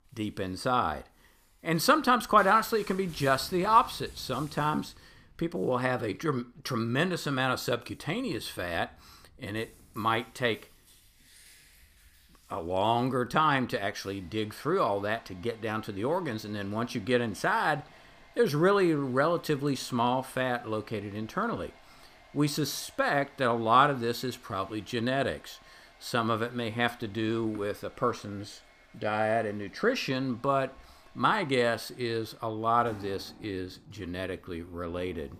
deep inside. And sometimes, quite honestly, it can be just the opposite. Sometimes people will have a tr- tremendous amount of subcutaneous fat, and it might take a longer time to actually dig through all that to get down to the organs. And then once you get inside, there's really relatively small fat located internally. We suspect that a lot of this is probably genetics. Some of it may have to do with a person's diet and nutrition, but my guess is a lot of this is genetically related.